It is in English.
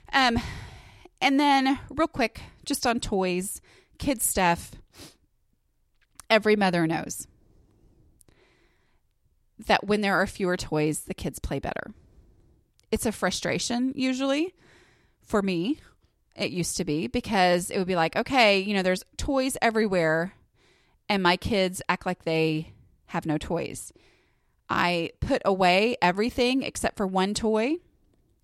um, and then real quick just on toys kids stuff every mother knows that when there are fewer toys the kids play better it's a frustration usually for me it used to be because it would be like okay you know there's toys everywhere and my kids act like they have no toys i put away everything except for one toy